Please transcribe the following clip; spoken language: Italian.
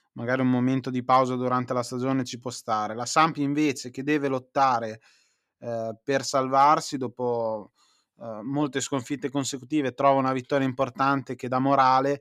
magari un momento di pausa durante la stagione ci può stare la Samp invece che deve lottare eh, per salvarsi dopo eh, molte sconfitte consecutive trova una vittoria importante che da morale